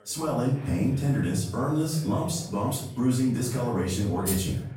swelling, pain, tenderness, firmness, lumps, bumps, bruising, discoloration or itching.